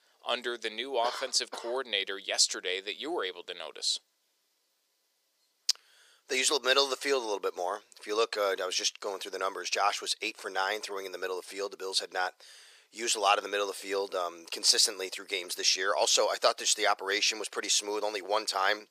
under the new offensive coordinator yesterday that you were able to notice? They used the middle of the field a little bit more. If you look, uh, I was just going through the numbers. Josh was eight for nine throwing in the middle of the field. The Bills had not used a lot of the middle of the field um, consistently through games this year. Also, I thought that the operation was pretty smooth. Only one time,